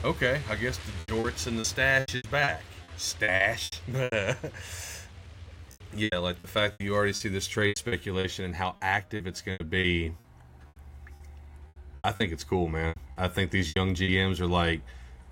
okay i guess the jorts and the stash is back stash but uh yeah like the fact that you already see this trade speculation and how active it's going to be i think it's cool man i think these young gms are like